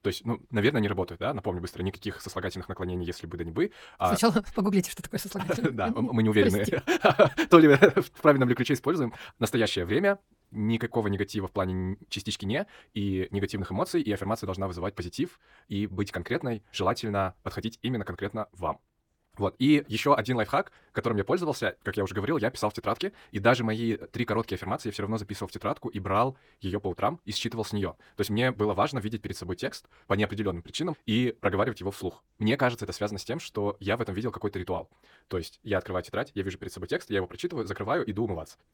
То есть, ну, наверное, не работают, да? Напомню быстро никаких сослагательных наклонений, если бы да не бы. Сначала а... погуглите, что такое сослагательные. Да, мы не уверены, то ли в правильном ли ключе используем. Настоящее время, никакого негатива в плане частички не и негативных эмоций, и аффирмация должна вызывать позитив и быть конкретной, желательно подходить именно конкретно вам. Вот. И еще один лайфхак, которым я пользовался, как я уже говорил, я писал в тетрадке, и даже мои три короткие аффирмации я все равно записывал в тетрадку и брал ее по утрам и считывал с нее. То есть мне было важно видеть перед собой текст по неопределенным причинам и проговаривать его вслух. Мне кажется, это связано с тем, что я в этом видел какой-то ритуал. То есть я открываю тетрадь, я вижу перед собой текст, я его прочитываю, закрываю, иду умываться.